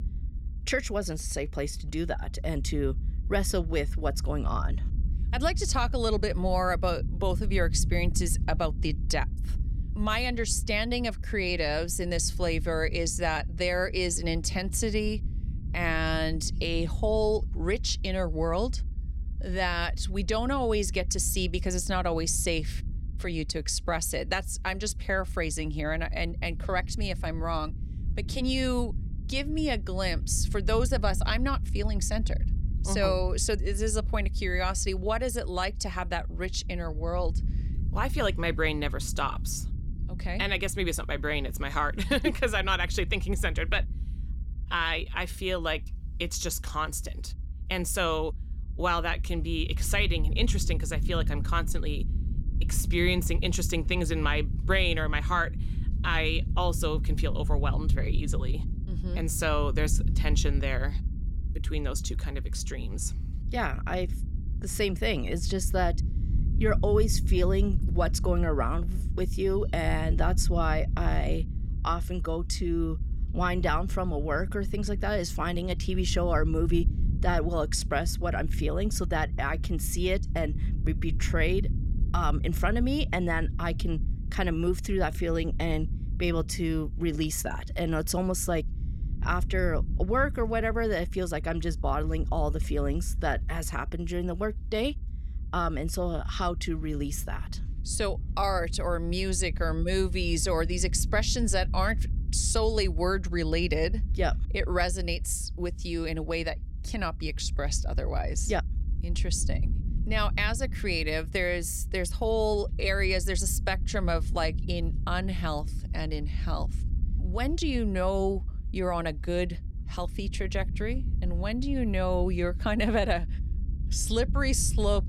church wasn't a safe place to do that and to wrestle with what's going on I'd like to talk a little bit more about both of your experiences about the depth my understanding of creatives in this flavor is that there is an intensity and a whole rich inner world that we don't always get to see because it's not always safe for you to express it. That's I'm just paraphrasing here and and and correct me if I'm wrong, but can you give me a glimpse for those of us I'm not feeling centered. So mm-hmm. so this is a point of curiosity, what is it like to have that rich inner world? Well, I feel like my brain never stops. Okay. And I guess maybe it's not my brain, it's my heart because I'm not actually thinking centered, but I I feel like it's just constant. And so while that can be exciting and interesting, because I feel like I'm constantly experiencing interesting things in my brain or my heart, I also can feel overwhelmed very easily, mm-hmm. and so there's a tension there between those two kind of extremes. Yeah, I the same thing. It's just that you're always feeling what's going around with you, and that's why I often go to wind down from a work or things like that is finding a TV show or a movie that will express what I'm feeling so that I can see it and be betrayed um, in front of me. And then I can kind of move through that feeling and be able to release that. And it's almost like after work or whatever, that it feels like I'm just bottling all the feelings that has happened during the work day. Um, and so how to release that. So art or music or movies or these expressions that aren't solely word related, yep. it resonates with you in a way that cannot be expressed otherwise. Yeah. Interesting. Now, as a creative, there is there's whole areas, there's a spectrum of like in unhealth and in health. When do you know you're on a good healthy trajectory and when do you know you're kind of at a slippery